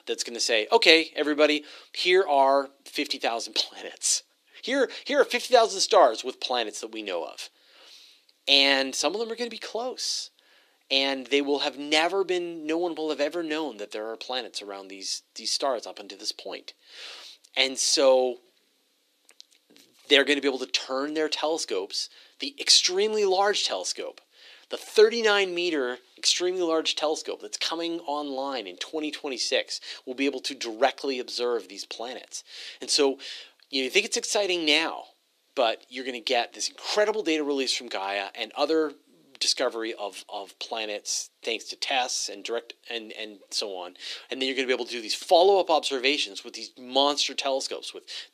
that's going to say, okay, everybody, here are 50,000 planets. Here, here are 50,000 stars with planets that we know of, and some of them are going to be close and they will have never been no one will have ever known that there are planets around these these stars up until this point. And so they're going to be able to turn their telescopes, the extremely large telescope, the 39-meter extremely large telescope that's coming online in 2026 will be able to directly observe these planets. And so you, know, you think it's exciting now? But you're gonna get this incredible data release from Gaia and other discovery of, of planets thanks to tests and direct and, and so on. And then you're gonna be able to do these follow-up observations with these monster telescopes with